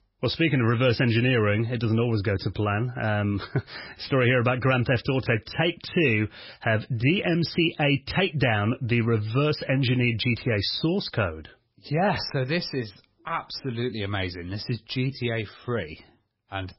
well, speaking of reverse engineering, it doesn't always go to plan. Um, story here about Grand Theft Auto. Take two, have DMCA take down the reverse engineered GTA source code. Yeah, so this is absolutely amazing. This is GTA 3, and